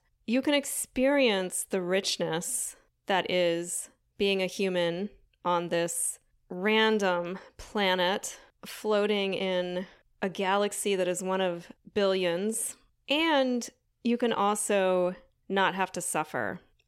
you can experience the richness that is being a human on this random planet floating in a galaxy that is one of billions. And you can also not have to suffer.